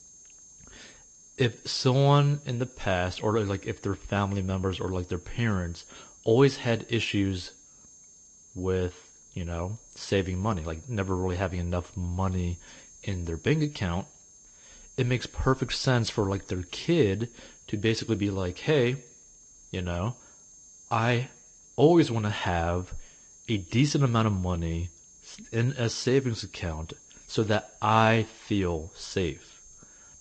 if someone in the past, or like if their family members or like their parents always had issues with, you know, saving money, like never really having enough money in their bank account, it makes perfect sense for like their kid to basically be like, hey, you know, I always want to have a decent amount of money in a savings account so that I feel safe.